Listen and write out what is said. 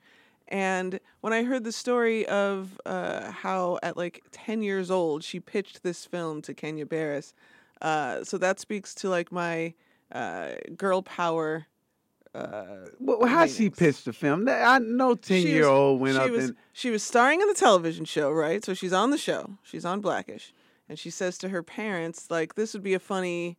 And when I heard the story of uh, how, at like 10 years old, she pitched this film to Kenya Barris, uh, so that speaks to like my uh, girl power. Uh, well, well, how she pitched the film? No 10 was, year old went up was, and. She was starring in the television show, right? So she's on the show, she's on Blackish. And she says to her parents, like this would be a funny